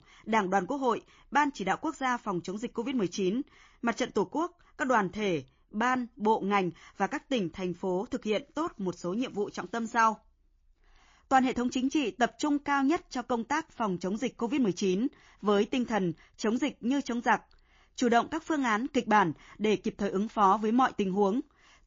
đảng đoàn Quốc hội, ban chỉ đạo quốc gia phòng chống dịch COVID-19, mặt trận Tổ quốc, các đoàn thể, ban, bộ ngành và các tỉnh thành phố thực hiện tốt một số nhiệm vụ trọng tâm sau. Toàn hệ thống chính trị tập trung cao nhất cho công tác phòng chống dịch COVID-19 với tinh thần chống dịch như chống giặc, chủ động các phương án kịch bản để kịp thời ứng phó với mọi tình huống,